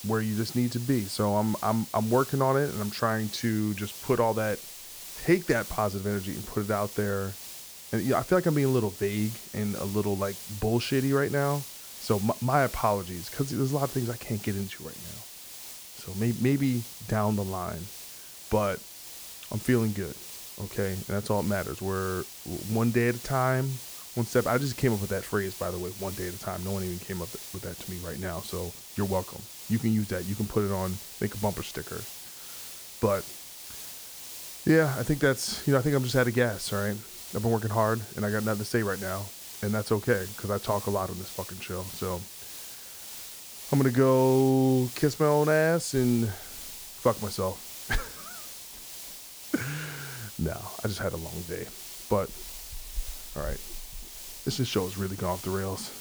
where you just need to be. So I'm, I'm, I'm working on it and I'm trying to just put all that, take that positive energy and put it out there. And you know, I feel like I'm being a little vague and a little like bullshitty right now. So my, my apologies, cause there's a lot of things I can't get into right now. So maybe, maybe down the line, but, I'm feeling good, okay? And that's all that matters. We're one day at a time, one step. I just came up with that phrase, by the way, one day at a time. No one even came up with that to me right now. So you're welcome. You can use that. You can put it on, make a bumper sticker. But yeah, I think that's, you know, I think I'm just out of gas, all right? I've been working hard and I got nothing to say right now. And that's okay because I talk a lot on this fucking show. So I'm going to go kiss my own ass and fuck myself. No, I just had a long day. But all right, this show has really gone off the rails.